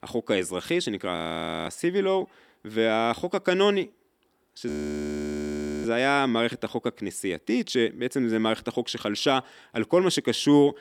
החוק האזרחי שנקרא הסיבילור והחוק הקנוני, שזה היה מערכת החוק הכנסייתית, שבעצם זה מערכת החוק שחלשה על כל מה שקשור